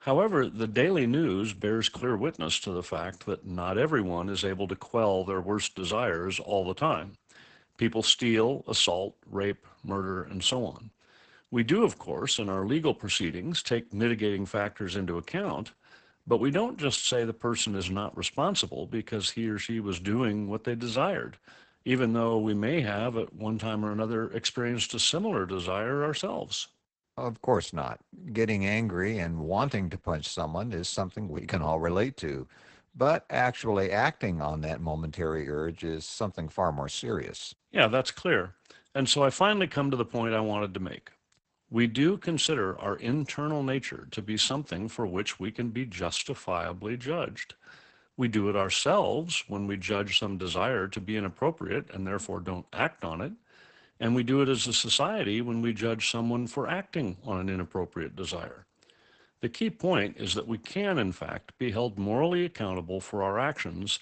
However, the daily news bears clear witness to the fact that not everyone is able to quell their worst desires all the time. People steal, assault, rape, murder, and so on. We do, of course, in our legal proceedings, take mitigating factors into account, but we don't just say the person is not responsible because he or she was doing what they desired. Even though we may have, at one time or another, experienced a similar desire ourselves. Of course not. Getting angry and wanting to punch someone is something we can all relate to, but actually acting on that momentary urge is something far more serious. Yeah, that's clear. And so I finally come to the point I wanted to make. We do consider our internal nature to be something for which we can be justifiably judged. We do it ourselves when we judge some desire to be inappropriate and therefore don't act on it, and we do it as a society when we judge someone for acting on an inappropriate desire. The key point is that we can, in fact, be held morally accountable for our actions,